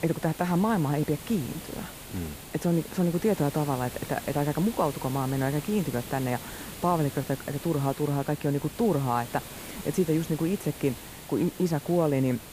että kun tähän maailmaan ei pidä kiintyä. Mm. Että se on, se on niinku tavalla, että, että, että, aika mukautuko maan mennyt, aika kiintykö tänne. Ja Paavali että turhaa, turhaa, kaikki on niinku turhaa. Että, että, siitä just niinku itsekin, kun isä kuoli, niin